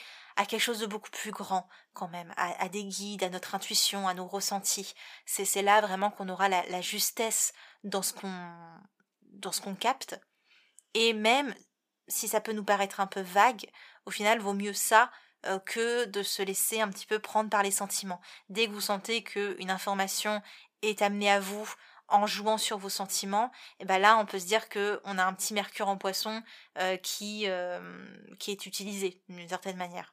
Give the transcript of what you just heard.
à quelque chose de beaucoup plus grand quand même, à, à des guides, à notre intuition, à nos ressentis. C'est, c'est là vraiment qu'on aura la, la justesse dans ce qu'on, dans ce qu'on capte. Et même si ça peut nous paraître un peu vague, au final, il vaut mieux ça euh, que de se laisser un petit peu prendre par les sentiments. Dès que vous sentez qu'une information est amenée à vous en jouant sur vos sentiments, et ben là, on peut se dire on a un petit mercure en poisson euh, qui, euh, qui est utilisé d'une certaine manière.